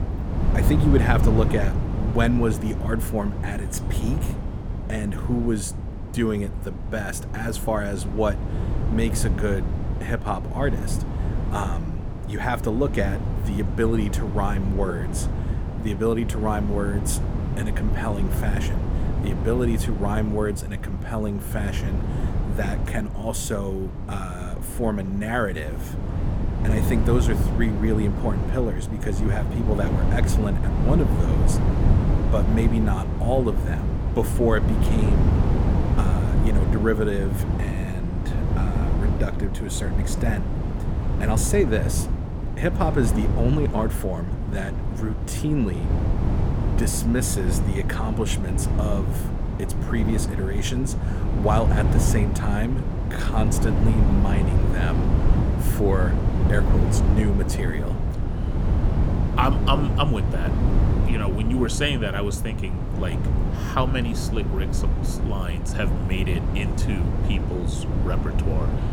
I think you would have to look at when was the art form at its peak and who was doing it the best as far as what makes a good hip-hop artist. Um, you have to look at the ability to rhyme words, the ability to rhyme words in a compelling fashion, the ability to rhyme words in a compelling fashion that can also uh, form a narrative. and i think those are three really important pillars because you have people that were excellent at one of those, but maybe not all of them, before it became, uh, you know, derivative and uh, reductive to a certain extent. and i'll say this. Hip hop is the only art form that routinely dismisses the accomplishments of its previous iterations while at the same time constantly mining them for air quotes new material. I'm I'm I'm with that. You know, when you were saying that, I was thinking like how many slick ricks lines have made it into people's repertoire,